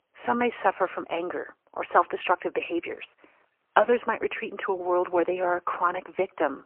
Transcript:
Some may suffer from anger or self destructive behaviors. Others might retreat into a world where they are a chronic victim